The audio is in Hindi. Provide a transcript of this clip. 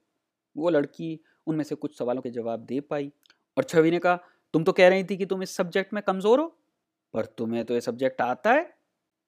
वो लड़की उनमें से कुछ सवालों के जवाब दे पाई और छवि ने कहा तुम तो कह रही थी कि तुम इस सब्जेक्ट में कमजोर हो पर तुम्हें तो ये सब्जेक्ट आता है